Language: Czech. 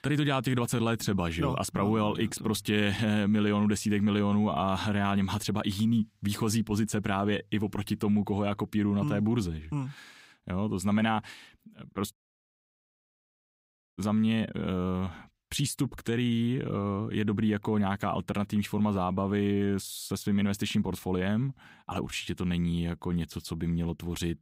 Tady to dělá těch 20 let, třeba, že no, a zpravuje no, x to... prostě milionů, desítek milionů a reálně má třeba i jiný výchozí pozice právě i oproti tomu, koho já kopíruji na té burze, že? No, no. Jo, To znamená, prostě za mě. Uh... Přístup, který je dobrý jako nějaká alternativní forma zábavy se svým investičním portfoliem, ale určitě to není jako něco, co by mělo tvořit